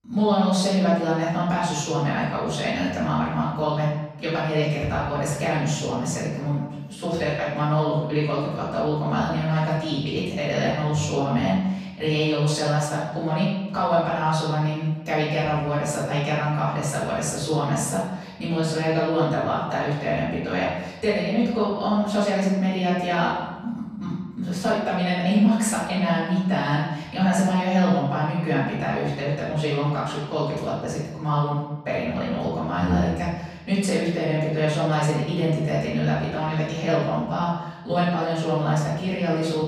mulla on ollut se hyvä tilanne, että mä päässyt Suomeen aika usein. Eli mä varmaan kolme, Jopa neljä kertaa vuodessa käynyt Suomessa. Eli mun suhteet, vaikka mä oon ollut yli 30 vuotta ulkomailla, niin on aika tiiviit edelleen ollut Suomeen. Eli ei ollut sellaista, kun moni kauempana asuva, niin kävi kerran vuodessa tai kerran kahdessa vuodessa Suomessa, niin mulle se oli aika luontavaa tämä yhteydenpito. Ja tietenkin nyt kun on sosiaaliset mediat ja soittaminen ei maksa enää mitään, niin onhan se paljon helpompaa nykyään pitää yhteyttä kuin silloin 20-30 vuotta sitten, kun mä alun. Perin olin ulkomailla, mm. eli nyt se yhteydenpito ja suomalaisen identiteetin ylläpito on jotenkin helpompaa. Luen paljon suomalaista